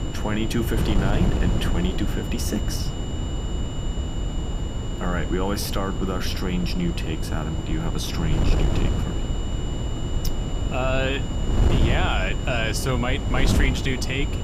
and 2256 all right we always start with our strange new takes adam do you have a strange new take for me uh, yeah uh, so my, my strange new take